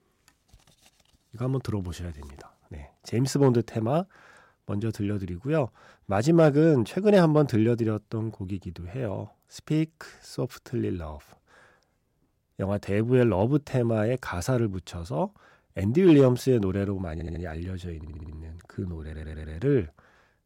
이거 한번 들어 보셔야 됩니다. 네. 제임스 본드 테마 먼저 들려 드리고요. 마지막은 최근에 한번 들려 드렸던 곡이기도 해요. Speak Softly Love. 영화 대부의 러브 테마에 가사를 붙여서 앤디 윌리엄스의 노래로 많이 알려져 있는 그 노래를